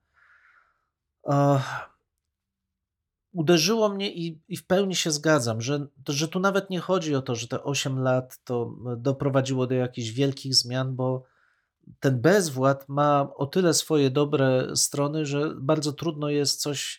Uderzyło mnie i, i w pełni się zgadzam, że, że tu nawet nie chodzi o to, że te 8 lat to doprowadziło do jakichś wielkich zmian, bo ten bezwład ma o tyle swoje dobre strony, że bardzo trudno jest coś,